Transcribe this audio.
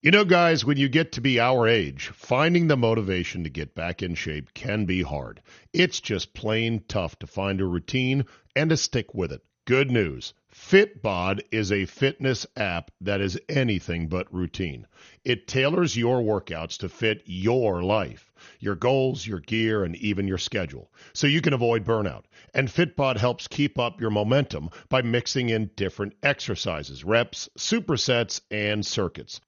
You know, guys, when you get to be our age, finding the motivation to get back in shape can be hard. It's just plain tough to find a routine and to stick with it. Good news. FitBod is a fitness app that is anything but routine. It tailors your workouts to fit your life. Your goals, your gear, and even your schedule, so you can avoid burnout. And FitPod helps keep up your momentum by mixing in different exercises, reps, supersets, and circuits.